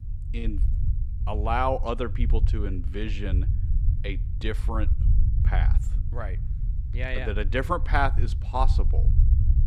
in, allow other people to envision a different path right yeah, yeah that a different path is possible